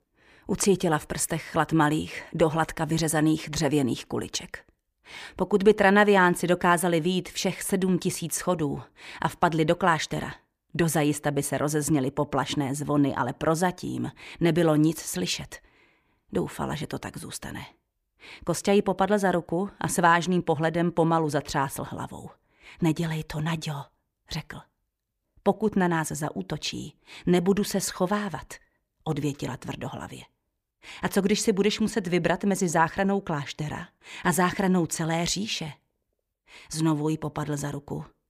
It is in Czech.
Ucítila v prstech chlad malých, do hladka vyřezaných dřevěných kuliček. Pokud by tranaviánci dokázali výjít všech sedm tisíc schodů a vpadli do kláštera, do zajista by se rozezněly poplašné zvony, ale prozatím nebylo nic slyšet. Doufala, že to tak zůstane. Kostě ji popadl za ruku a s vážným pohledem pomalu zatřásl hlavou. Nedělej to, Naďo, řekl. Pokud na nás zautočí, nebudu se schovávat, odvětila tvrdohlavě. A co když si budeš muset vybrat mezi záchranou kláštera a záchranou celé říše? Znovu ji popadl za ruku